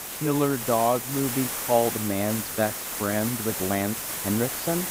killer dog movie called Man's Best Friend with Lance Henriksen?